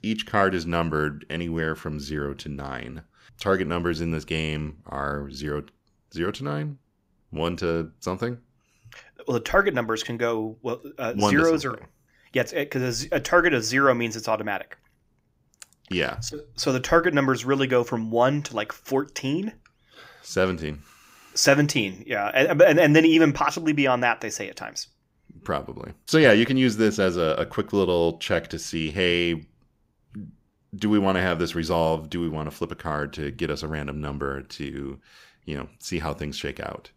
each card is numbered anywhere from zero to nine. Target numbers in this game are 0, zero to nine, one to something. Well, the target numbers can go well. Uh, zeros or yes, because a target of zero means it's automatic. Yeah. So, so the target numbers really go from 1 to like 14? 17. 17, yeah. And, and, and then even possibly beyond that, they say at times. Probably. So, yeah, you can use this as a, a quick little check to see hey, do we want to have this resolved? Do we want to flip a card to get us a random number to, you know, see how things shake out?